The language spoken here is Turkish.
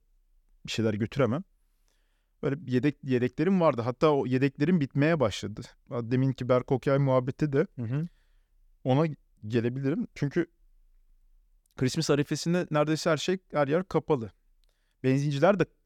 bir şeyler götüremem böyle yedek yedeklerim vardı. Hatta o yedeklerim bitmeye başladı. Demin ki Berkokyay muhabbeti de hı hı. ona gelebilirim. Çünkü Christmas arifesinde neredeyse her şey her yer kapalı. Benzinciler de